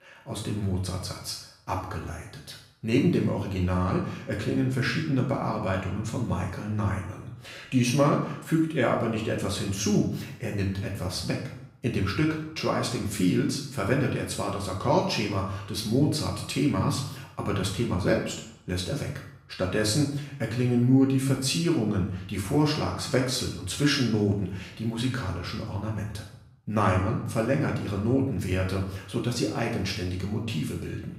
aus dem Mozart-Satz abgeleitet. Neben dem Original erklingen verschiedene Bearbeitungen von Michael Nyman. Diesmal fügt er aber nicht etwas hinzu, er nimmt etwas weg. In dem Stück Trysting Fields verwendet er zwar das Akkordschema des Mozart-Themas, aber das Thema selbst lässt er weg. Stattdessen erklingen nur die Verzierungen, die Vorschlagswechsel und Zwischennoten die musikalischen Ornamente. Neiman verlängert ihre Notenwerte, sodass sie eigenständige Motive bilden.